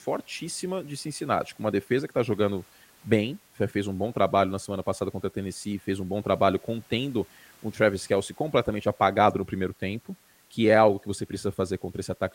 fortíssima de Cincinnati. Com uma defesa que tá jogando bem, fez um bom trabalho na semana passada contra a Tennessee, fez um bom trabalho contendo um Travis Kelsey completamente apagado no primeiro tempo, que é algo que você precisa fazer contra esse